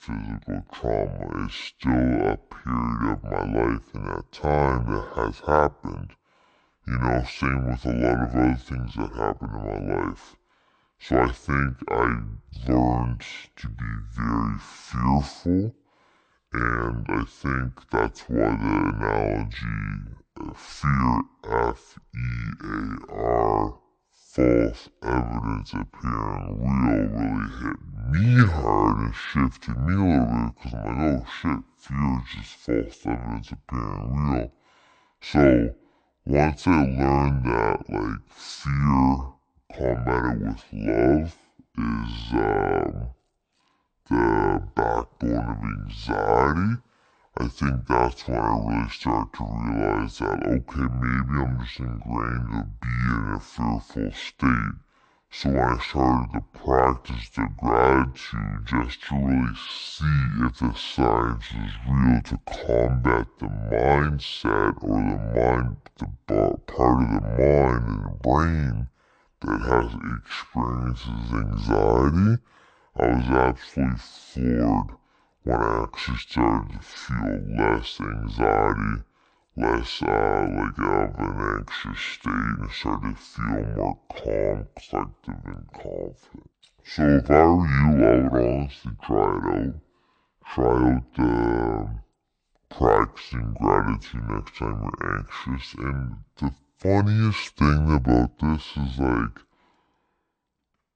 physical trauma. It's still a period of my life in that time that has happened. You know, same with a lot of other things that happened in my life. So I think I learned to be very fearful. and I think that's why the analogy uh, fear f e a r false evidence appearing real really hit me hard and shifted me a little bit because I'm like, oh shit, fear is just false evidence appearing real. So once I learned that like fear combated with love is um, the backbone of anxiety. I think that's when I really started to realize that, okay, maybe I'm just ingrained to be in a fearful state. So when I started to practice the gratitude, just to really see if the science was real to combat the mindset or the mind, the part of the mind and the brain that has experiences anxiety, I was absolutely floored when I actually started to feel less anxiety, less uh, like of an anxious state, and started to feel more calm, collective, and confident. So if I were you, I would honestly try it out. Try out the practicing gratitude next time you're anxious. And the funniest thing about this is like,